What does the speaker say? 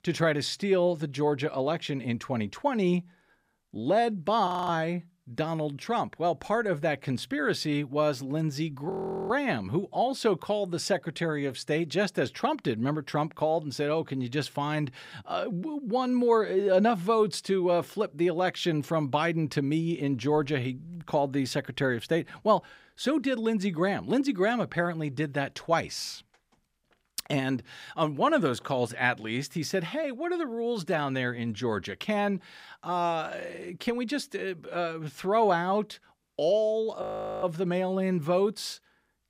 to try to steal the Georgia election in 2020, led by. Donald Trump. Well, part of that conspiracy was Lindsey Graham, who also called the Secretary of State just as Trump did. Remember, Trump called and said, Oh, can you just find uh, one more, enough votes to uh, flip the election from Biden to me in Georgia? He called the Secretary of State. Well, so did Lindsey Graham. Lindsey Graham apparently did that twice. And on one of those calls, at least, he said, "Hey, what are the rules down there in Georgia? Can uh, can we just uh, uh, throw out all of the mail-in votes,